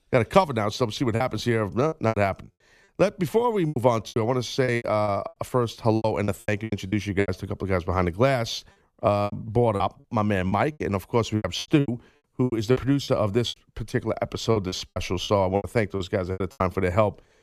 Got a cover now, so we we'll see what happens here. No, not happen. But before we move on to, I want to say uh, a first hello and a thank you, and introduce you guys to a couple of guys behind the glass. Uh, brought up my man Mike, and of course we have Stu, who is the producer of this particular episode, this special. So I want to thank those guys ahead of time for their help